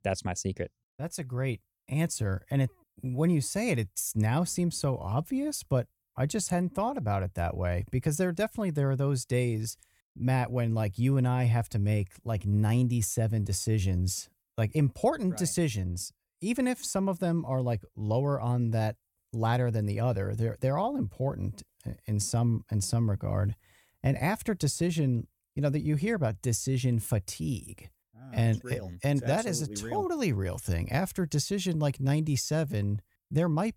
that's my secret. That's a great answer, and it, when you say it, it now seems so obvious. But I just hadn't thought about it that way because there are definitely there are those days, Matt, when like you and I have to make like ninety seven decisions, like important right. decisions. Even if some of them are like lower on that ladder than the other, they're they're all important in some in some regard. And after decision, you know that you hear about decision fatigue and, and that is a real. totally real thing after decision like 97 there might